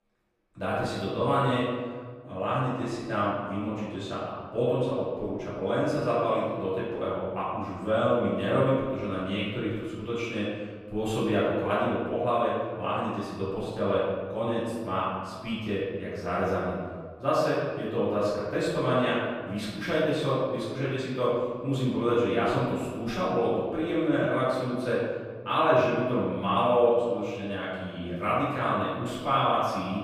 Dajte si to dovane. Lahnete si tam, vymočite sa a potom sa odporúča len sa zabaliť do teplého a už veľmi nerobiť, pretože na niektorých to skutočne pôsobí ako kladivo po hlave. Lahnete si do postele, konec, tva, spíte jak zarezaný. Zase je to otázka testovania, vyskúšajte, so, vyskúšajte si to. Musím povedať, že ja som to skúšal, bolo to príjemné, relaxujúce, ale že by to malo skutočne nejaký radikálne uspávací